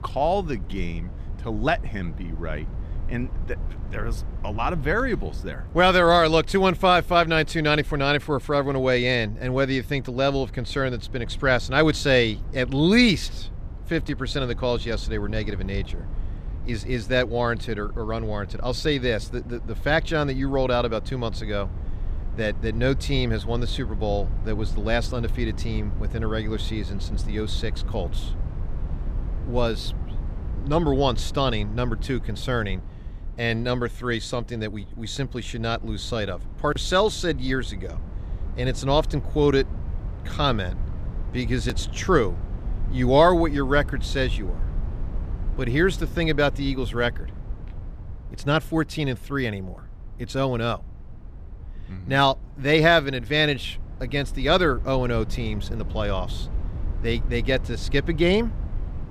call the game to let him be right. And th- there's a lot of variables there. Well, there are. Look, two one five five nine two ninety four ninety four for everyone to weigh in and whether you think the level of concern that's been expressed. And I would say at least fifty percent of the calls yesterday were negative in nature. Is, is that warranted or, or unwarranted? i'll say this, the, the, the fact john that you rolled out about two months ago, that, that no team has won the super bowl that was the last undefeated team within a regular season since the 06 colts, was number one stunning, number two concerning, and number three something that we, we simply should not lose sight of. parcells said years ago, and it's an often quoted comment, because it's true, you are what your record says you are but here's the thing about the eagles record it's not 14 and three anymore it's 0-0 mm-hmm. now they have an advantage against the other 0-0 teams in the playoffs they, they get to skip a game